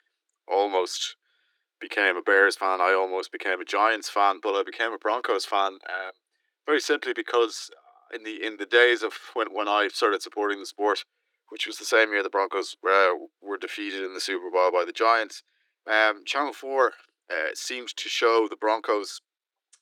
almost. Became a Bears fan. I almost became a Giants fan, but I became a Broncos fan. Uh, very simply because in the in the days of when when I started supporting the sport, which was the same year the Broncos were, were defeated in the Super Bowl by the Giants. Um, Channel Four uh, seemed to show the Broncos